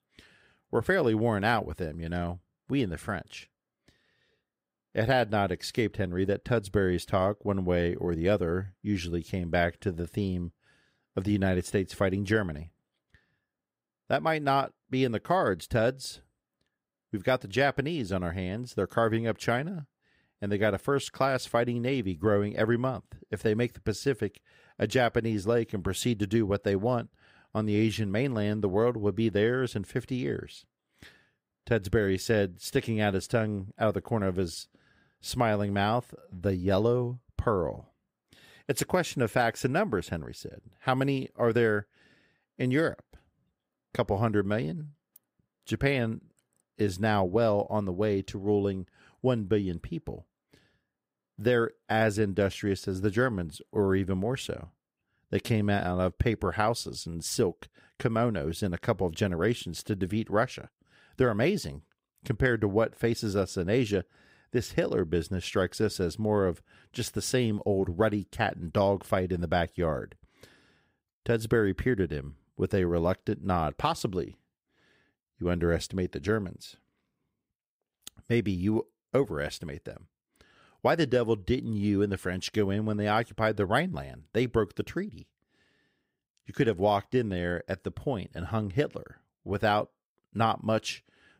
We're fairly worn out with them, you know, we and the French. It had not escaped Henry that Tudsbury's talk one way or the other usually came back to the theme of the United States fighting Germany that might not be in the cards. Tuds we've got the Japanese on our hands. they're carving up China, and they've got a first-class fighting navy growing every month if they make the Pacific a Japanese lake and proceed to do what they want on the Asian mainland. the world will be theirs in fifty years. Tudsbury said, sticking out his tongue out of the corner of his. Smiling mouth, the yellow pearl. It's a question of facts and numbers, Henry said. How many are there in Europe? A couple hundred million? Japan is now well on the way to ruling one billion people. They're as industrious as the Germans, or even more so. They came out of paper houses and silk kimonos in a couple of generations to defeat Russia. They're amazing compared to what faces us in Asia. This Hitler business strikes us as more of just the same old ruddy cat and dog fight in the backyard. Tudsbury peered at him with a reluctant nod. Possibly you underestimate the Germans. Maybe you overestimate them. Why the devil didn't you and the French go in when they occupied the Rhineland? They broke the treaty. You could have walked in there at the point and hung Hitler without not much